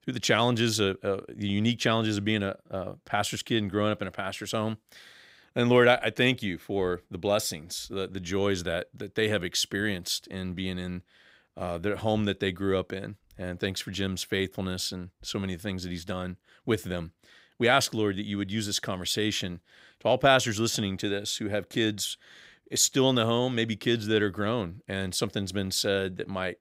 through the challenges, of, uh, the unique challenges of being a, a pastor's kid and growing up in a pastor's home. And Lord, I thank you for the blessings, the, the joys that that they have experienced in being in uh, their home that they grew up in. And thanks for Jim's faithfulness and so many things that he's done with them. We ask, Lord, that you would use this conversation to all pastors listening to this who have kids still in the home, maybe kids that are grown, and something's been said that might